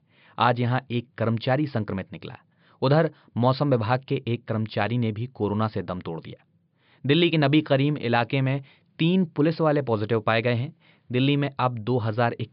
आज यहां एक कर्मचारी संक्रमित निकला उधर मौसम विभाग के एक कर्मचारी ने भी कोरोना से दम तोड़ दिया दिल्ली के नबी करीम इलाके में तीन पुलिस वाले पॉजिटिव पाए गए हैं दिल्ली में अब दो